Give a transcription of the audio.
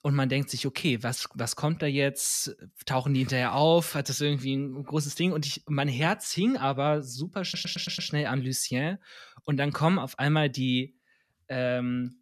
und man denkt sich, okay, was, was kommt da jetzt? Tauchen die hinterher auf? Hat das irgendwie ein großes Ding? Und ich, mein Herz hing aber super schnell an Lucien. Und dann kommen auf einmal die, ähm,